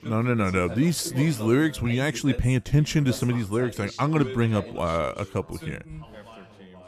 no, no, no, no. These these lyrics, when you actually pay attention to some of these lyrics, like, I'm going to bring up uh, a couple here.